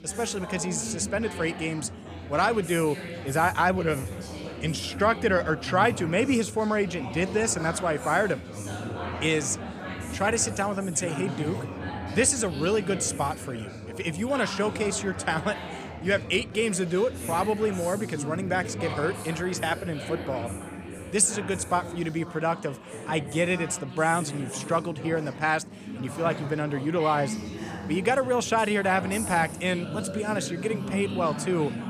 especially because he's suspended for eight games. What I would do is I, I would have instructed or, or tried to, maybe his former agent did this and that's why he fired him. Is try to sit down with him and say, hey, Duke, this is a really good spot for you. if, if you want to showcase your talent, you have eight games to do it, probably more because running backs get hurt, injuries happen in football this is a good spot for you to be productive i get it it's the browns and you've struggled here in the past and you feel like you've been underutilized but you got a real shot here to have an impact and let's be honest you're getting paid well too